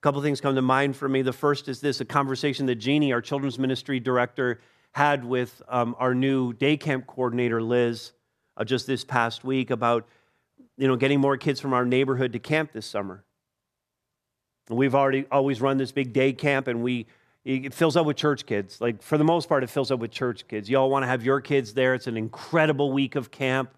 couple of things come to mind for me. The first is this a conversation that Jeannie, our children's ministry director, had with um, our new day camp coordinator, Liz, uh, just this past week about you know getting more kids from our neighborhood to camp this summer. And we've already always run this big day camp, and we it fills up with church kids. Like, for the most part, it fills up with church kids. Y'all want to have your kids there. It's an incredible week of camp.